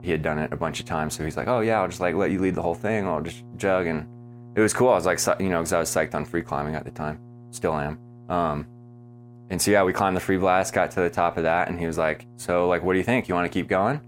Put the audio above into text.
He had done it a bunch of times, so he's like, "Oh yeah, I'll just like let you lead the whole thing. I'll just jug, and it was cool." I was like, sci- "You know, because I was psyched on free climbing at the time, still am." um And so yeah, we climbed the free blast, got to the top of that, and he was like, "So like, what do you think? You want to keep going?"